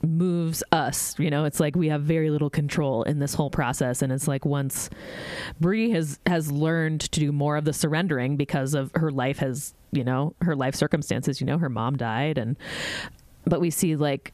moves us. You know, it's like we have very little control in this whole process, and it's like once. Bree has, has learned to do more of the surrendering because of her life has, you know, her life circumstances, you know, her mom died and but we see like